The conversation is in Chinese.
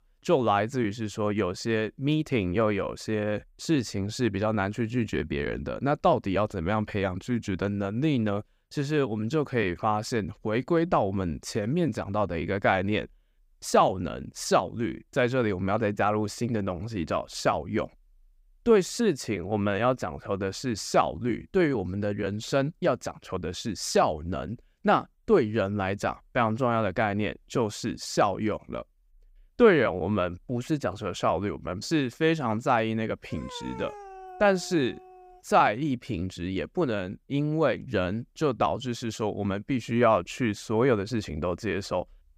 就来自于是说有些 meeting 又有些事情是比较难去拒绝别人的。那到底要怎么样培养拒绝的能力呢？其、就、实、是、我们就可以发现，回归到我们前面讲到的一个概念，效能、效率，在这里我们要再加入新的东西，叫效用。对事情我们要讲求的是效率，对于我们的人生要讲求的是效能。那对人来讲非常重要的概念就是效用了。对人我们不是讲求效率，我们是非常在意那个品质的。但是在意品质也不能因为人就导致是说我们必须要去所有的事情都接受